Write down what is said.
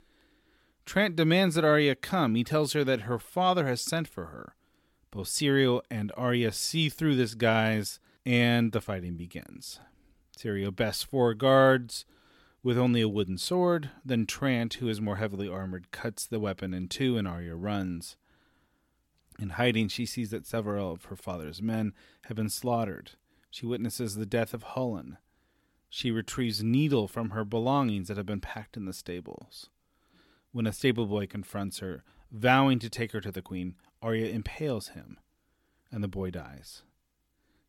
Trant demands that Arya come. He tells her that her father has sent for her. Both serio and Arya see through this guise, and the fighting begins. serio bests four guards with only a wooden sword, then Trant, who is more heavily armored, cuts the weapon in two, and Arya runs. In hiding, she sees that several of her father's men have been slaughtered. She witnesses the death of Holland. She retrieves needle from her belongings that have been packed in the stables. When a stable boy confronts her, vowing to take her to the queen, Arya impales him and the boy dies.